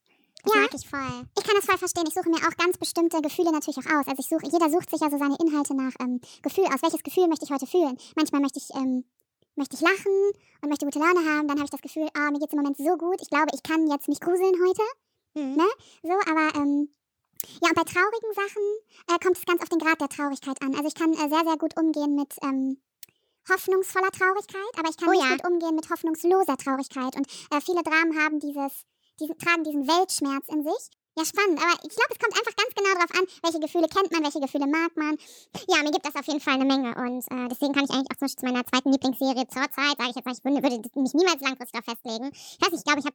das ja. mag ich voll. Ich kann das voll das verstehen. Ich suche mir auch ganz bestimmte Gefühle natürlich auch aus. Also ich suche, jeder sucht sich ja so seine Inhalte nach ähm, Gefühl aus. Welches Gefühl möchte ich heute fühlen? Manchmal möchte ich ähm, möchte ich lachen und möchte gute Laune haben. Dann habe ich das Gefühl, oh, mir geht's im Moment so gut. Ich glaube, ich kann jetzt mich gruseln heute. Mhm. Ne? So, aber ähm, ja, und bei traurigen Sachen kommt es ganz auf den grad der traurigkeit an also ich kann sehr sehr gut umgehen mit ähm, hoffnungsvoller traurigkeit aber ich kann oh ja. nicht gut umgehen mit hoffnungsloser traurigkeit und äh, viele dramen haben dieses diesen, tragen diesen weltschmerz in sich ja, spannend, aber ich glaube, es kommt einfach ganz genau darauf an, welche Gefühle kennt man, welche Gefühle mag man. Ja, mir gibt das auf jeden Fall eine Menge und äh, deswegen kann ich eigentlich auch zum Beispiel zu meiner zweiten Lieblingsserie zur Zeit, sage ich jetzt, sag ich würde, würde mich niemals langfristig darauf festlegen. Ich weiß, nicht, ich glaube, ich habe